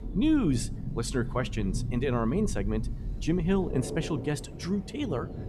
news, listener questions, and in our main segment, Jim Hill and special guest Drew Taylor